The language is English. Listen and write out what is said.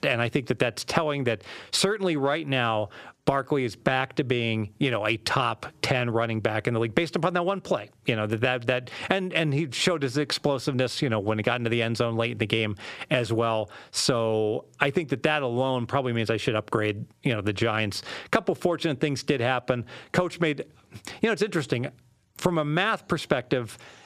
and i think that that's telling that certainly right now barkley is back to being you know a top 10 running back in the league based upon that one play you know that, that, that, and, and he showed his explosiveness you know when he got into the end zone late in the game as well so i think that that alone probably means i should upgrade you know the giants a couple of fortunate things did happen coach made you know it's interesting from a math perspective